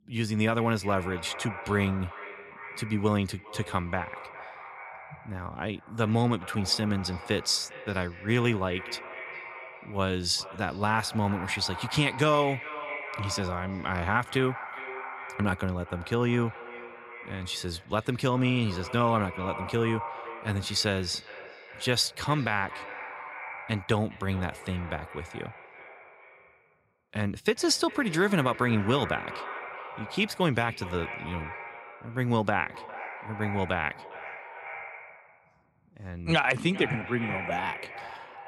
using the other one as leverage to bring, to be willing to, to come back. Now, I, the moment between Simmons and Fitz that I really liked was that last moment where she's like, You can't go. And he says, I'm, I have to. I'm not going to let them kill you. And she says, Let them kill me. And he says, No, I'm not going to let them kill you. And then she says, just come back and don't bring that thing back with you. And Fitz is still pretty driven about bringing Will back. He keeps going back to the, you know, we're going bring Will back. We're going to bring Will back. And no, I think they're going to bring Will back.